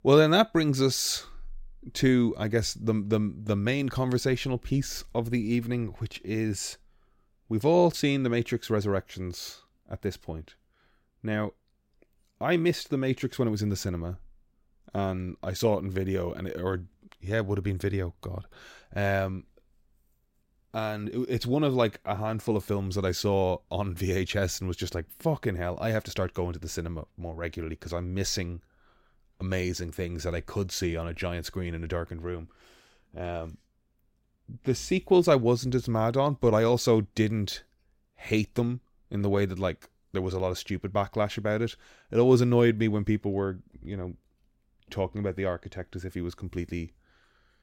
Well, then that brings us. To I guess the the the main conversational piece of the evening, which is we've all seen the Matrix Resurrections at this point. Now, I missed the Matrix when it was in the cinema, and I saw it in video, and it, or yeah, it would have been video. God, um, and it, it's one of like a handful of films that I saw on VHS and was just like fucking hell. I have to start going to the cinema more regularly because I'm missing. Amazing things that I could see on a giant screen in a darkened room. Um, the sequels I wasn't as mad on, but I also didn't hate them in the way that, like, there was a lot of stupid backlash about it. It always annoyed me when people were, you know, talking about the architect as if he was completely